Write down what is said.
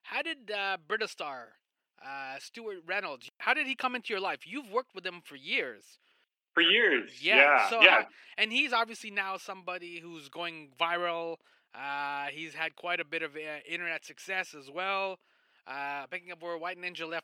how did uh, BritaStar? Uh Stuart Reynolds. How did he come into your life? You've worked with him for years. For years, yeah. Yeah. So, yeah. Uh, and he's obviously now somebody who's going viral. Uh, he's had quite a bit of a- internet success as well. Uh, picking up where White Ninja